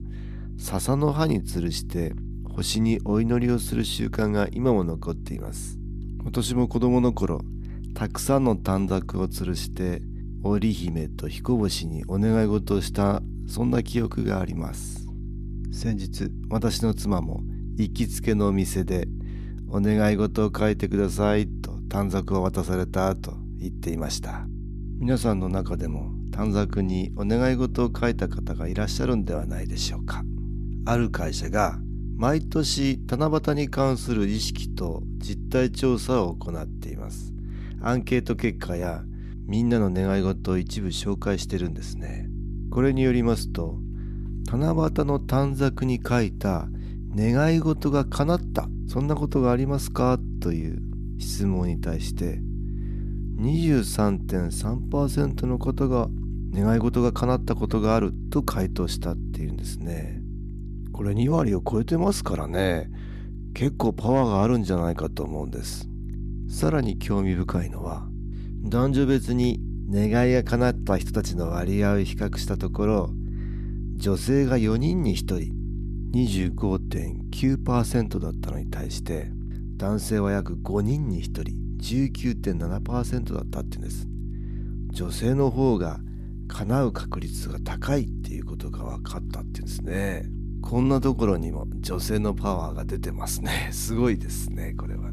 笹の葉に吊るして星にお祈りをする習慣が今も残っています私も子どもの頃たくさんの短冊を吊るして織姫と彦星にお願い事をしたそんな記憶があります先日私の妻も行きつけのお店で「お願い事を書いてください」と短冊を渡されたと言っていました皆さんの中でも短冊にお願い事を書いた方がいらっしゃるのではないでしょうかある会社が毎年七夕に関する意識と実態調査を行っていますアンケート結果やみんなの願い事を一部紹介してるんですねこれによりますと七夕の短冊に書いた願い事が叶ったそんなことがありますかという質問に対して23.3%の方が願い事が叶ったことがあると回答したっていうんですねこれ2割を超えてますからね結構パワーがあるんじゃないかと思うんですさらに興味深いのは男女別に願いが叶った人たちの割合を比較したところ女性が4人に1人25.9%だったのに対して男性は約5人に1人19.7%だったって言うんです女性の方が叶う確率が高いっていうことが分かったって言うんですねこんなところにも女性のパワーが出てますね すごいですねこれは